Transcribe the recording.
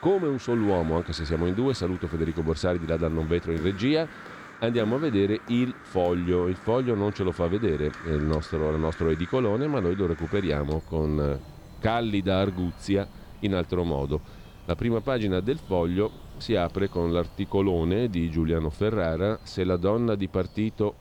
come un solo uomo, anche se siamo in due, saluto Federico Borsari, di là dal Non Vetro in regia. Andiamo a vedere il foglio. Il foglio non ce lo fa vedere il nostro, il nostro edicolone, ma noi lo recuperiamo con callida arguzia in altro modo. La prima pagina del foglio si apre con l'articolone di Giuliano Ferrara Se la donna di partito